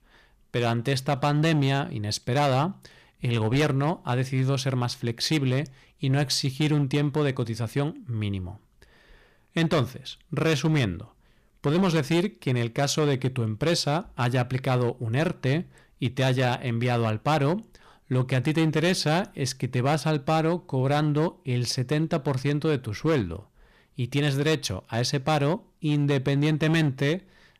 Pero ante esta pandemia inesperada, el gobierno ha decidido ser más flexible y no exigir un tiempo de cotización mínimo. Entonces, resumiendo, podemos decir que en el caso de que tu empresa haya aplicado un ERTE y te haya enviado al paro, lo que a ti te interesa es que te vas al paro cobrando el 70% de tu sueldo y tienes derecho a ese paro independientemente